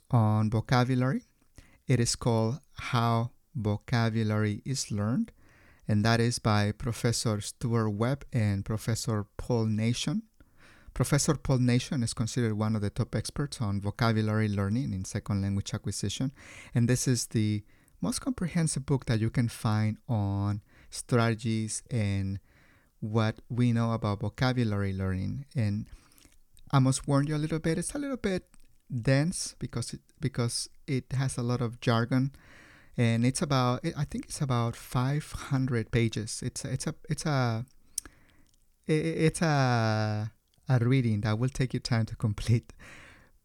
on vocabulary. It is called How Vocabulary is Learned, and that is by Professor Stuart Webb and Professor Paul Nation. Professor Paul Nation is considered one of the top experts on vocabulary learning in second language acquisition and this is the most comprehensive book that you can find on strategies and what we know about vocabulary learning and I must warn you a little bit it's a little bit dense because it because it has a lot of jargon and it's about I think it's about 500 pages it's it's a it's a it, it's a a reading that will take you time to complete